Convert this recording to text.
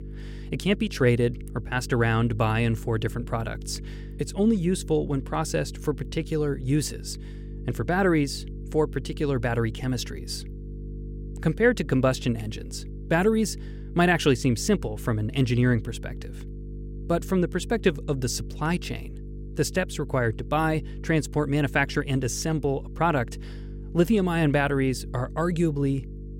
It can't be traded or passed around by and for different products. It's only useful when processed for particular uses, and for batteries, for particular battery chemistries. Compared to combustion engines, batteries might actually seem simple from an engineering perspective. But from the perspective of the supply chain, the steps required to buy, transport, manufacture, and assemble a product. Lithium ion batteries are arguably